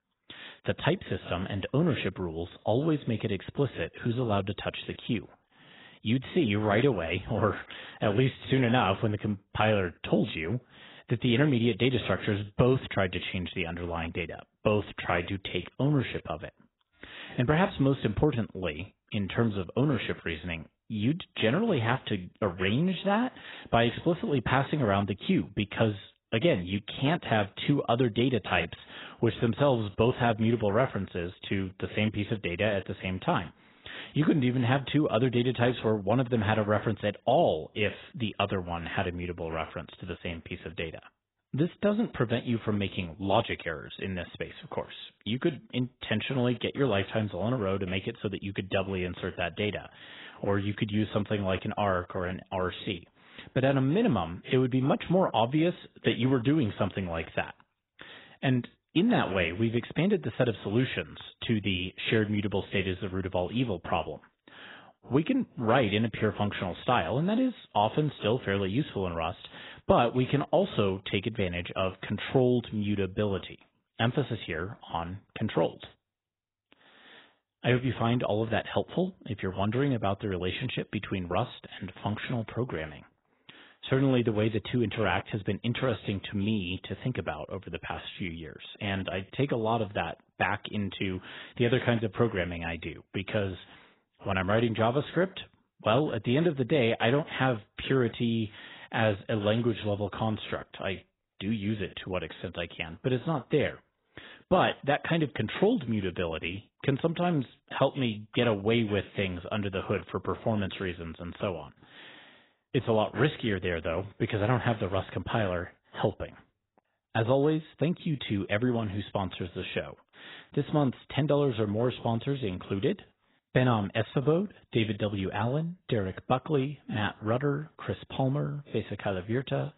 The type system and ownership rules always make it explicit who's allowed to touch the queue. You'd see right away, or at least soon enough when the compiler told you, that the intermediate data structures both tried to change the underlying data, both tried to take ownership of it. And perhaps most importantly, in terms of ownership reasoning, you'd generally have to arrange that by explicitly passing around the queue because. Again, you can't have two other data types which themselves both have mutable references to the same piece of data at the same time. You couldn't even have two other data types where one of them had a reference at all if the other one had a mutable reference to the same piece of data. This doesn't prevent you from making logic errors in this space, of course. You could intentionally get your lifetimes all in a row to make it so that you could doubly insert that data. Or you could use something like an arc or an RC. But at a minimum, it would be much more obvious that you were doing something like that. And in that way, we've expanded the set of solutions to the shared mutable state is the root of all evil problem. We can write in a pure functional style, and that is often still fairly useful in Rust, but we can also take advantage of controlled mutability. Emphasis here on controlled. I hope you find all of that helpful. If you're wondering about the relationship between Rust and functional programming, certainly the way the two interact has been interesting to me to think about over the past few years, and I take a lot of that back into the other kinds of programming I do because. When I'm writing JavaScript, well, at the end of the day, I don't have purity as a language level construct. I do use it to what extent I can, but it's not there. But that kind of controlled mutability can sometimes help me get away with things under the hood for performance reasons and so on. It's a lot riskier there, though, because I don't have the Rust compiler helping. As always, thank you to everyone who sponsors the show. This month's $10 or more sponsors included. Benam Esfabode, David W. Allen, Derek Buckley, Matt Rutter, Chris Palmer, Vesa Kailavirta,